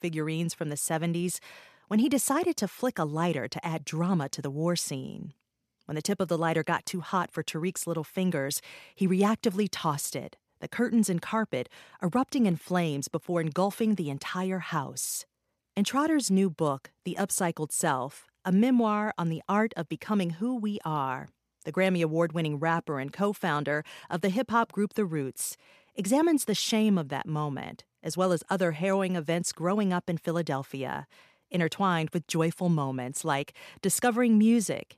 figurines from the 70s, when he decided to flick a lighter to add drama to the war scene. When the tip of the lighter got too hot for Tariq's little fingers, he reactively tossed it, the curtains and carpet erupting in flames before engulfing the entire house. In Trotter's new book, The Upcycled Self, a memoir on the art of becoming who we are, the Grammy Award winning rapper and co founder of the hip hop group The Roots, Examines the shame of that moment, as well as other harrowing events growing up in Philadelphia, intertwined with joyful moments like discovering music